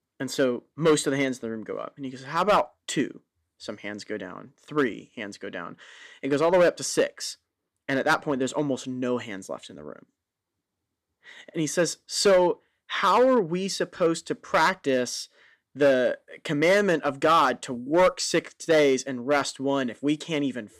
And so most of the hands in the room go up. And he goes, How about two? Some hands go down, three hands go down. It goes all the way up to six. And at that point, there's almost no hands left in the room. And he says, So how are we supposed to practice? The commandment of God to work six days and rest one if we can't even